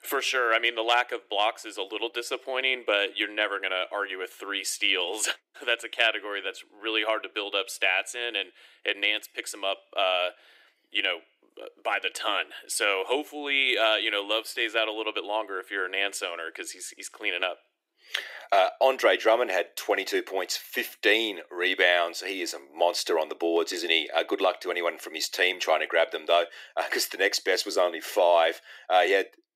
For sure. I mean, the lack of blocks is a little disappointing, but you're never going to argue with 3 steals. that's a category that's really hard to build up stats in and and Nance picks him up uh, you know, by the ton. So hopefully uh, you know, Love stays out a little bit longer if you're a Nance owner cuz he's he's cleaning up uh, Andre Drummond had 22 points, 15 rebounds. He is a monster on the boards, isn't he? Uh, good luck to anyone from his team trying to grab them, though, because uh, the next best was only five. Uh, he had